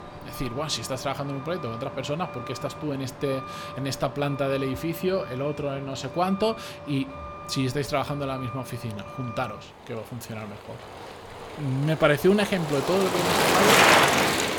Es decir, bueno, si estás trabajando en un proyecto con otras personas, ¿por qué estás tú en, este, en esta planta del edificio, el otro en el no sé cuánto? Y si estáis trabajando en la misma oficina, juntaros, que va a funcionar mejor. Me pareció un ejemplo de todo lo que hemos hablado.